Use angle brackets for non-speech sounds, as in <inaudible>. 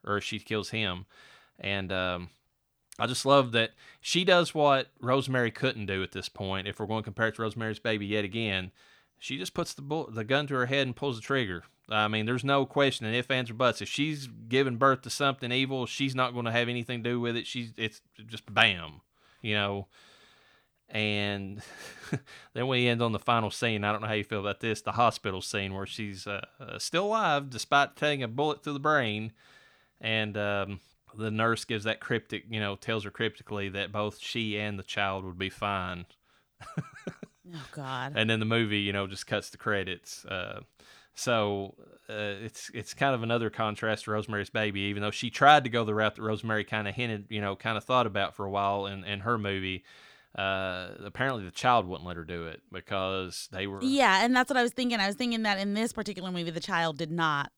or if she kills him. and um, I just love that she does what Rosemary couldn't do at this point if we're going to compare it to Rosemary's baby yet again. She just puts the bullet, the gun to her head and pulls the trigger. I mean, there's no question, and if, ands, or buts, if she's giving birth to something evil, she's not going to have anything to do with it. She's It's just bam, you know. And <laughs> then we end on the final scene. I don't know how you feel about this the hospital scene where she's uh, uh, still alive despite taking a bullet through the brain. And um, the nurse gives that cryptic, you know, tells her cryptically that both she and the child would be fine. <laughs> Oh, God. And then the movie, you know, just cuts the credits. Uh, so uh, it's it's kind of another contrast to Rosemary's baby. Even though she tried to go the route that Rosemary kind of hinted, you know, kind of thought about for a while in, in her movie, uh, apparently the child wouldn't let her do it because they were. Yeah, and that's what I was thinking. I was thinking that in this particular movie, the child did not